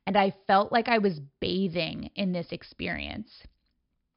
and I felt like I was bathing in this experience.